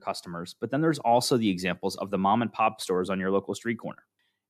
customers, but then there's also the examples of the mom and pop stores on your local street corner.